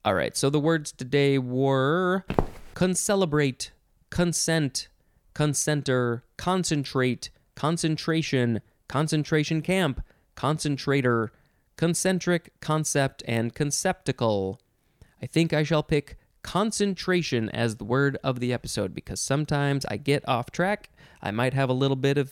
All right, so the words today were concelebrate, consent, consenter, concentrate, concentration, concentration camp, concentrator, concentric, concept, and conceptical. I think I shall pick. Concentration, as the word of the episode, because sometimes I get off track. I might have a little bit of